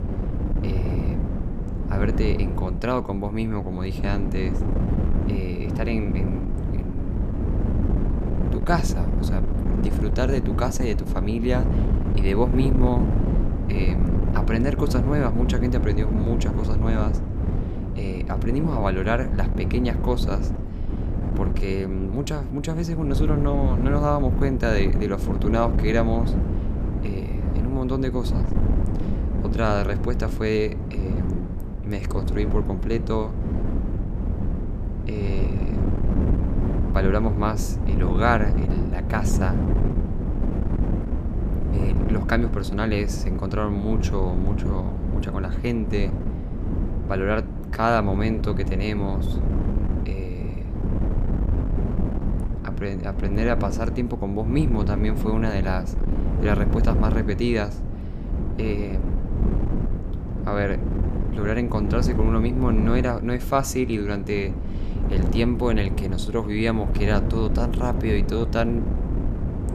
eh, haberte encontrado con vos mismo, como dije antes, eh, estar en, en, en tu casa, o sea, disfrutar de tu casa y de tu familia y de vos mismo, eh, aprender cosas nuevas, mucha gente aprendió muchas cosas nuevas. Eh, aprendimos a valorar las pequeñas cosas, porque muchas, muchas veces nosotros no, no nos dábamos cuenta de, de lo afortunados que éramos. En un montón de cosas. Otra respuesta fue: eh, me desconstruí por completo. Eh, valoramos más el hogar, el, la casa. Eh, los cambios personales se encontraron mucho, mucho mucha con la gente. Valorar cada momento que tenemos. Eh, aprend- aprender a pasar tiempo con vos mismo también fue una de las. De las respuestas más repetidas. Eh, a ver, lograr encontrarse con uno mismo no era no es fácil y durante el tiempo en el que nosotros vivíamos, que era todo tan rápido y todo tan.